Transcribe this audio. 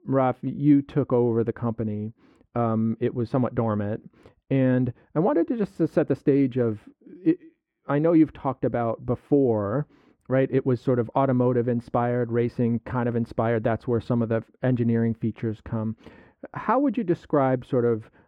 Raf, you took over the company. Um, it was somewhat dormant, and I wanted to just to set the stage of. It, i know you've talked about before right it was sort of automotive inspired racing kind of inspired that's where some of the engineering features come how would you describe sort of